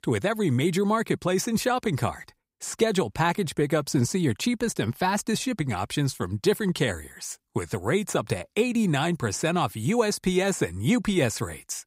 with every major marketplace and shopping cart. Schedule package pickups and see your cheapest and fastest shipping options from different carriers. With rates up to 89% off USPS and UPS rates.